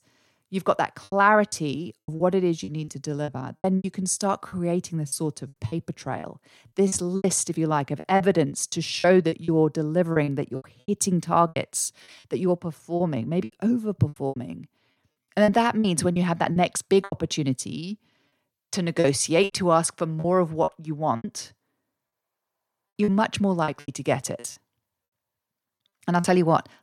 you've got that clarity of what it is you need to deliver then you can start creating this sort of paper trail this list if you like of evidence to show that you're delivering that you're hitting targets that you're performing maybe overperforming and then that means when you have that next big opportunity Negotiate to ask for more of what you want, you're much more likely to get it. And I'll tell you what,